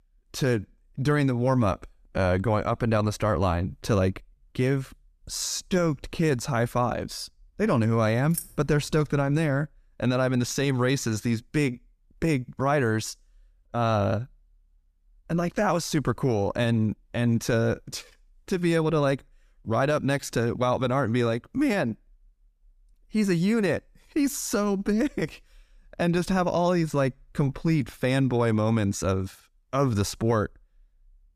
to during the warm up uh, going up and down the start line to like give stoked kids high fives they don't know who I am, but they're stoked that I'm there and that I'm in the same race as these big, big riders. Uh, and like that was super cool. And and to to, to be able to like ride up next to Wild Van Art and be like, Man, he's a unit. He's so big. And just have all these like complete fanboy moments of of the sport